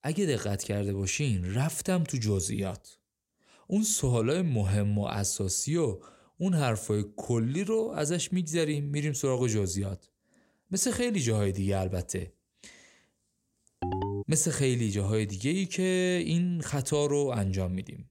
اگه دقت کرده باشین رفتم تو جزئیات اون سوالای مهم و اساسی و اون حرفای کلی رو ازش میگذریم میریم سراغ جزئیات مثل خیلی جاهای دیگه البته مثل خیلی جاهای دیگه ای که این خطا رو انجام میدیم